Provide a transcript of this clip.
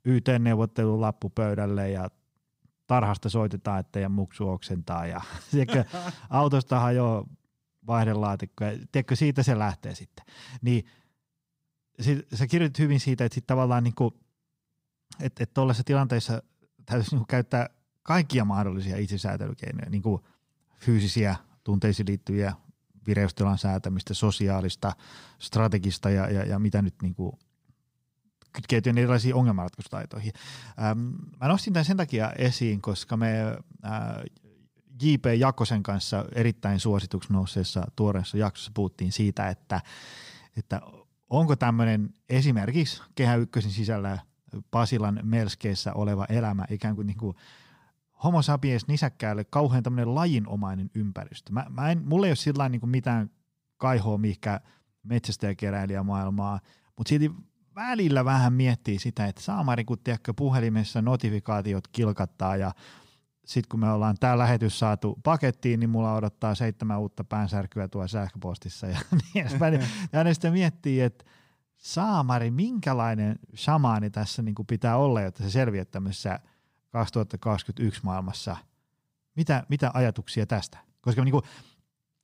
yt neuvottelulappu lappu pöydälle ja tarhasta soitetaan, että ja muksu oksentaa ja autosta autostahan jo vaihdelaatikko ja siitä se lähtee sitten. Niin, sit, sä kirjoitit hyvin siitä, että sitten tavallaan niin kuin, et, et tilanteessa täytyisi niin kuin käyttää kaikkia mahdollisia itsesäätelykeinoja, niin kuin, fyysisiä tunteisiin liittyviä vireystilan säätämistä, sosiaalista, strategista ja, ja, ja, mitä nyt niin kuin kytkeytyy erilaisiin ongelmanratkaisutaitoihin. Ähm, mä nostin tämän sen takia esiin, koska me äh, J.P. Jakosen kanssa erittäin suosituksi nousseessa tuoreessa jaksossa puhuttiin siitä, että, että onko tämmöinen esimerkiksi Kehä Ykkösen sisällä Pasilan merkeissä oleva elämä ikään kuin, niin kuin homo sapiens nisäkkäälle kauhean tämmöinen lajinomainen ympäristö. Mä, mä, en, mulla ei ole sillä niin kuin mitään kaihoa mihinkä metsästäjäkeräilijämaailmaa, maailmaa, mutta silti välillä vähän miettii sitä, että saamari kun puhelimessa notifikaatiot kilkattaa ja sitten kun me ollaan tämä lähetys saatu pakettiin, niin mulla odottaa seitsemän uutta päänsärkyä tuo sähköpostissa. Ja niin sitten miettii, että saamari, minkälainen samaani tässä niin pitää olla, jotta se selviää tämmöisessä 2021 maailmassa. Mitä, mitä ajatuksia tästä? Koska niin kuin,